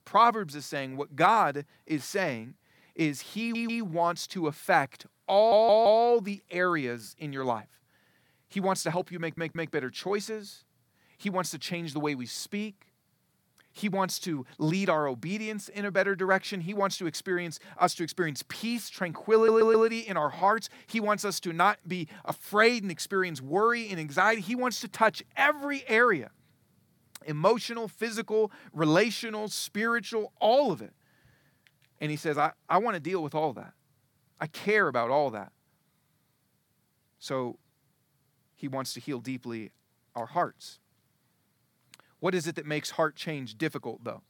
proverbs is saying what god is saying is he wants to affect all the areas in your life. He wants to help you make better choices. He wants to change the way we speak. He wants to lead our obedience in a better direction. He wants to experience us to experience peace, tranquility in our hearts. He wants us to not be afraid and experience worry and anxiety. He wants to touch every area emotional physical relational spiritual all of it and he says i, I want to deal with all that i care about all that so he wants to heal deeply our hearts what is it that makes heart change difficult though